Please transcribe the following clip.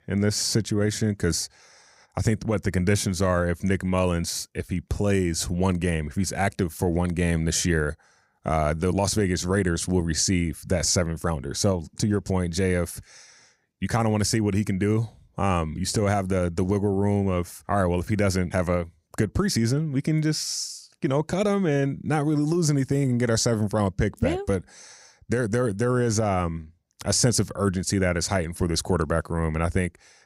in this situation because I think what the conditions are: if Nick Mullins, if he plays one game, if he's active for one game this year, uh, the Las Vegas Raiders will receive that seventh rounder. So to your point, JF, you kind of want to see what he can do. Um, you still have the the wiggle room of all right, well if he doesn't have a good preseason, we can just, you know, cut him and not really lose anything and get our seventh round pick back. Yeah. But there there there is um a sense of urgency that is heightened for this quarterback room. And I think